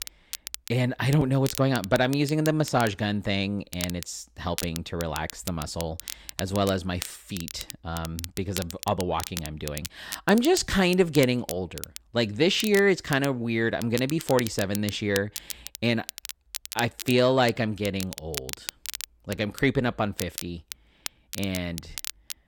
And I don't know what's going on, but I'm using the massage gun thing, and it's helping to relax the muscle, as well as my feet, um, because of all the walking I'm doing. I'm just kind of getting older. Like this year, it's kind of weird. I'm gonna be 47 this year, and I feel like I'm getting old. Like I'm creeping up on 50, and